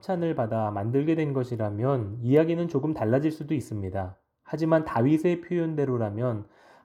받아 만들게 된 것이라면 이야기는 조금 달라질 수도 있습니다. 하지만 다윗의 표현대로라면